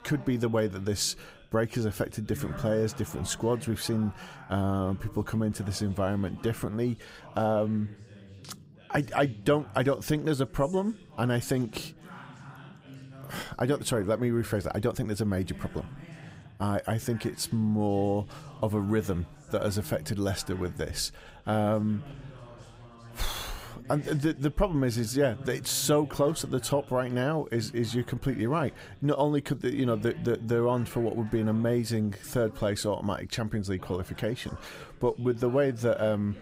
could be the way that this break has affected different players, different squads. We've seen uh, people come into this environment differently. Um, I, I don't I don't think there's a problem, and I think I don't. Sorry, let me rephrase that. I don't think there's a major problem. I, I think it's more of a rhythm that has affected Leicester with this. Um, and the the problem is, is yeah, it's so close at the top right now. Is is you're completely right. Not only could the, you know the, the, they're on for what would be an amazing third place automatic Champions League qualification, but with the way that. Um,